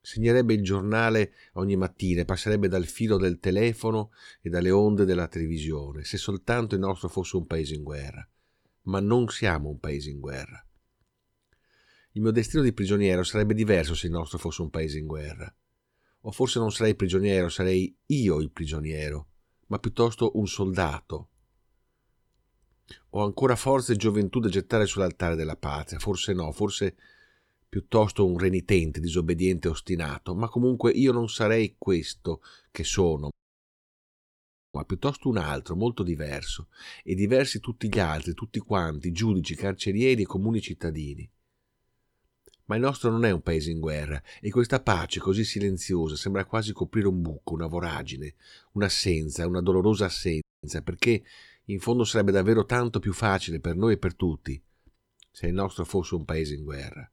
Segnerebbe il giornale ogni mattina, passerebbe dal filo del telefono e dalle onde della televisione, se soltanto il nostro fosse un paese in guerra, ma non siamo un paese in guerra. Il mio destino di prigioniero sarebbe diverso se il nostro fosse un paese in guerra. O forse non sarei prigioniero, sarei io il prigioniero, ma piuttosto un soldato. Ho ancora forza e gioventù da gettare sull'altare della patria, forse no, forse piuttosto un renitente, disobbediente, ostinato, ma comunque io non sarei questo che sono, ma piuttosto un altro, molto diverso, e diversi tutti gli altri, tutti quanti, giudici, carcerieri e comuni cittadini. Ma il nostro non è un paese in guerra e questa pace così silenziosa sembra quasi coprire un buco, una voragine, un'assenza, una dolorosa assenza, perché in fondo sarebbe davvero tanto più facile per noi e per tutti se il nostro fosse un paese in guerra.